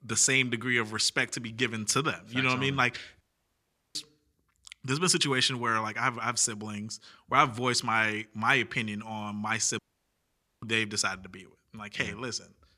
the same degree of respect to be given to them Factually. you know what i mean like because there's there's been a situation where like i've have, i've have siblings where i've voiced my my opinion on my siblings they've decided to be with I'm like hey mm-hmm. listen